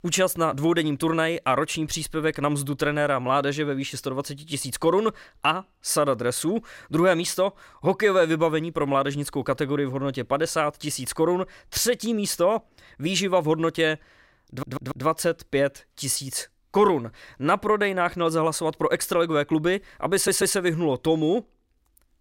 účast na dvoudenním turnaji a roční příspěvek na mzdu trenéra mládeže ve výši 120 tisíc korun a sada dresů. Druhé místo, hokejové vybavení pro mládežnickou kategorii v hodnotě 50 tisíc korun. Třetí místo, výživa v hodnotě 25 tisíc korun. Na prodejnách nelze hlasovat pro extraligové kluby, aby se vyhnulo tomu,